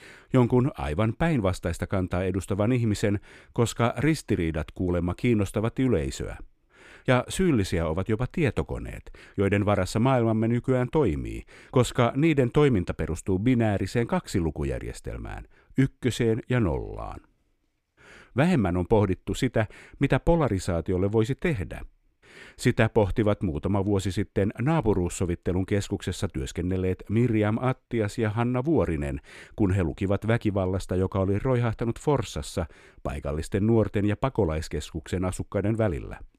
jonkun aivan päinvastaista kantaa edustavan ihmisen, koska ristiriidat kuulemma kiinnostavat yleisöä. Ja syyllisiä ovat jopa tietokoneet, joiden varassa maailmamme nykyään toimii, koska niiden toiminta perustuu binääriseen kaksilukujärjestelmään, ykköseen ja nollaan. Vähemmän on pohdittu sitä, mitä polarisaatiolle voisi tehdä. Sitä pohtivat muutama vuosi sitten naapuruussovittelun keskuksessa työskennelleet Mirjam Attias ja Hanna Vuorinen, kun he lukivat väkivallasta, joka oli roihahtanut Forssassa paikallisten nuorten ja pakolaiskeskuksen asukkaiden välillä.